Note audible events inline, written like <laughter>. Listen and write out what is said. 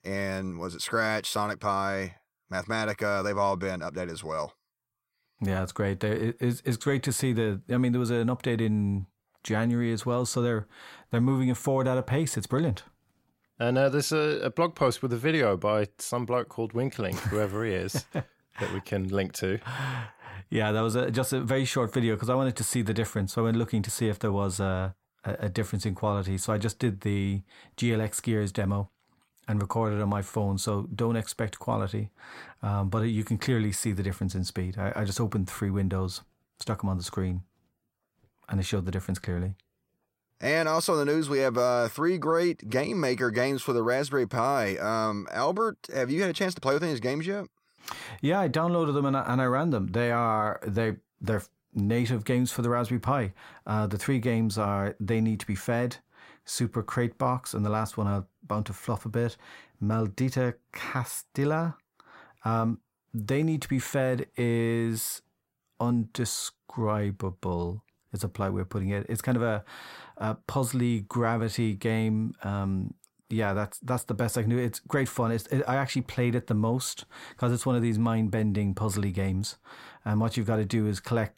And was it Scratch, Sonic Pi, Mathematica, they've all been updated as well. Yeah, it's great. It's great to see the. I mean, there was an update in January as well. So they're they're moving it forward at a pace. It's brilliant. And uh, there's a, a blog post with a video by some bloke called Winkling, whoever <laughs> he is, that we can link to. Yeah, that was a, just a very short video because I wanted to see the difference. So I went looking to see if there was a, a difference in quality. So I just did the GLX gears demo. And recorded on my phone, so don't expect quality. Um, but you can clearly see the difference in speed. I, I just opened three windows, stuck them on the screen, and it showed the difference clearly. And also in the news, we have uh, three great game maker games for the Raspberry Pi. Um, Albert, have you had a chance to play with any of these games yet? Yeah, I downloaded them and I, and I ran them. They are they they're native games for the Raspberry Pi. Uh, the three games are they need to be fed. Super crate box, and the last one i will bound to fluff a bit. Maldita Castilla, um, they need to be fed is undescribable. It's a play we're putting it. It's kind of a, a puzzly gravity game. Um, yeah, that's, that's the best I can do. It's great fun. It's, it, I actually played it the most because it's one of these mind bending, puzzly games. And um, what you've got to do is